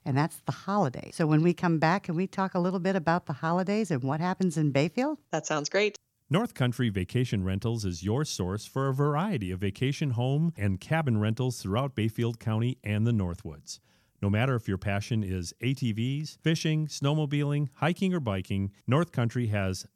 and that's the holidays. So when we come back and we talk a little bit about the holidays and what happens in Bayfield, that sounds great. North Country Vacation Rentals is your source for a variety of vacation home and cabin rentals throughout Bayfield County and the Northwoods. No matter if your passion is ATVs, fishing, snowmobiling, hiking or biking, North Country has